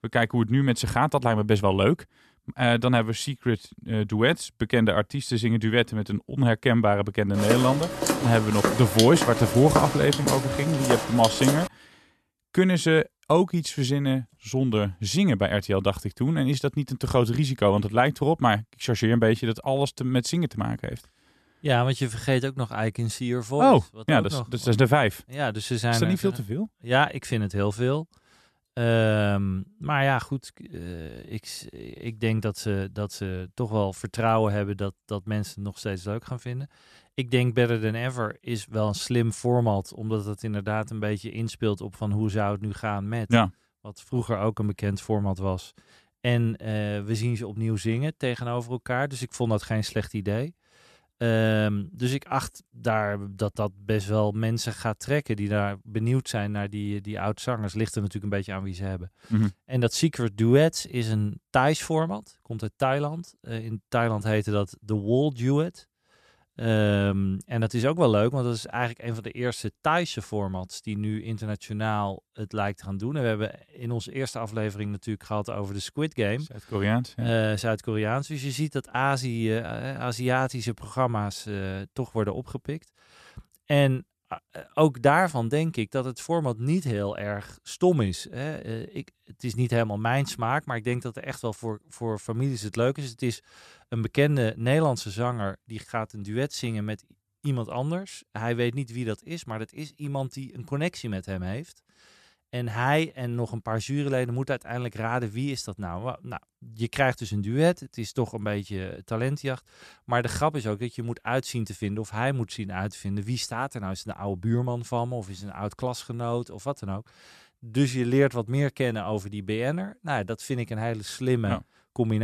We kijken hoe het nu met ze gaat, dat lijkt me best wel leuk. Uh, dan hebben we Secret uh, Duets. Bekende artiesten zingen duetten met een onherkenbare bekende Nederlander. Dan hebben we nog The Voice, waar het de vorige aflevering over ging. Je hebt de Mas Singer. Kunnen ze ook iets verzinnen zonder zingen bij RTL, dacht ik toen? En is dat niet een te groot risico? Want het lijkt erop, maar ik chargeer een beetje dat alles te, met zingen te maken heeft. Ja, want je vergeet ook nog I can see your voice. Oh, Wat ja, dat, is, dat is de vijf. Ja, dus is dat er, niet veel te veel? Uh, ja, ik vind het heel veel. Um, maar ja, goed, uh, ik, ik denk dat ze, dat ze toch wel vertrouwen hebben dat, dat mensen het nog steeds leuk gaan vinden. Ik denk Better Than Ever is wel een slim format, omdat het inderdaad een beetje inspeelt op van hoe zou het nu gaan met, ja. wat vroeger ook een bekend format was. En uh, we zien ze opnieuw zingen tegenover elkaar, dus ik vond dat geen slecht idee. Um, dus ik acht daar dat dat best wel mensen gaat trekken die daar benieuwd zijn naar die, die oud-zangers. Ligt er natuurlijk een beetje aan wie ze hebben. Mm-hmm. En dat Secret Duet is een Thais-format, komt uit Thailand. Uh, in Thailand heette dat The Wall Duet. Um, en dat is ook wel leuk, want dat is eigenlijk een van de eerste Thaise formats die nu internationaal het lijkt te gaan doen. En we hebben in onze eerste aflevering natuurlijk gehad over de Squid Game: Zuid-Koreaans. Ja. Uh, Zuid-Koreaan. Dus je ziet dat Azië, Aziatische programma's uh, toch worden opgepikt. En. Ook daarvan denk ik dat het format niet heel erg stom is. Het is niet helemaal mijn smaak, maar ik denk dat het echt wel voor, voor families het leuk is. Het is een bekende Nederlandse zanger die gaat een duet zingen met iemand anders. Hij weet niet wie dat is, maar dat is iemand die een connectie met hem heeft. En hij en nog een paar jurleden moet uiteindelijk raden wie is dat nou. Nou, je krijgt dus een duet. Het is toch een beetje talentjacht. Maar de grap is ook dat je moet uitzien te vinden. Of hij moet zien uit te vinden. Wie staat er nou? Is het een oude buurman van me, of is het een oud-klasgenoot, of wat dan ook. Dus je leert wat meer kennen over die BN'er. Nou, ja, dat vind ik een hele slimme nou.